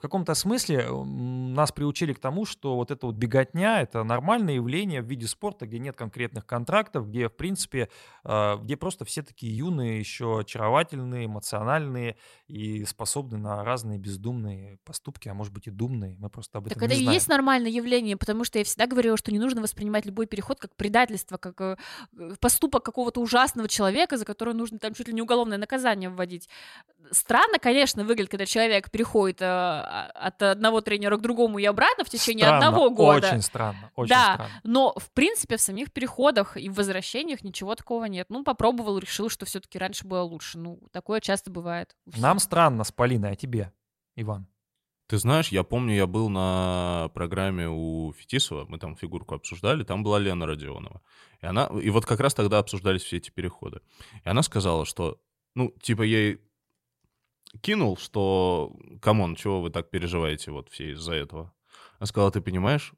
каком-то смысле нас приучили к тому, что вот эта вот беготня — это нормальное явление в виде спорта, где нет конкретных контрактов, где, в принципе, где просто все такие юные, еще очаровательные, эмоциональные и способны на разные бездумные поступки, а может быть и думные. Мы просто об этом так не это знаем. Так это и есть нормальное явление, потому что я всегда говорила, что не нужно воспринимать любой переход как предательство, как поступок какого-то ужасного человека, за который нужно там чуть ли не Уголовное наказание вводить. Странно, конечно, выглядит, когда человек приходит э, от одного тренера к другому и обратно в течение странно, одного года. Очень странно, очень да, странно. Но в принципе в самих переходах и в возвращениях ничего такого нет. Ну, попробовал, решил, что все-таки раньше было лучше. Ну, такое часто бывает. Нам всем. странно с Полиной, а тебе, Иван. Ты знаешь, я помню, я был на программе у Фетисова, мы там фигурку обсуждали, там была Лена Родионова. И, она, и вот как раз тогда обсуждались все эти переходы. И она сказала, что, ну, типа, ей кинул, что, камон, чего вы так переживаете вот все из-за этого. Она сказала, ты